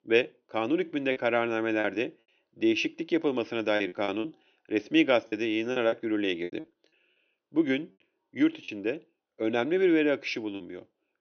ve kanun hükmünde kararnamelerde değişiklik yapılmasına dair kanun resmi gazetede yayınlanarak yürürlüğe girdi. Bugün yurt içinde önemli bir veri akışı bulunmuyor.